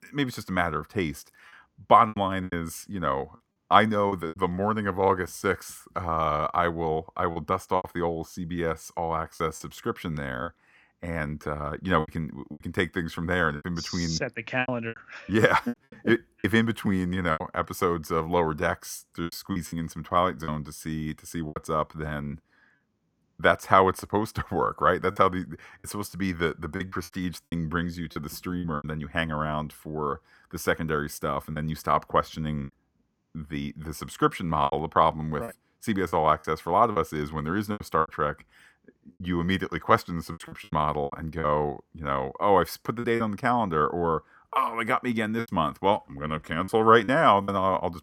maybe it's just a matter of taste bottom line is you know I know that the morning of August sixth, uh, I will I will dust off the old CBS All Access subscription there, and uh, you know we can we can take things from there. And if in between set the calendar, yeah. if in between you know episodes of Lower Decks, there's squeezing in some Twilight Zone to see to see what's up. Then that's how it's supposed to work, right? That's how the it's supposed to be. the The big prestige thing brings you to the streamer, and then you hang around for the secondary stuff, and then you stop questioning. The, the subscription model the problem with right. CBS All Access for a lot of us is when there is no Star Trek you immediately question the subscription model and go you know oh I've put the date on the calendar or oh they got me again this month well I'm gonna cancel right now then I'll, I'll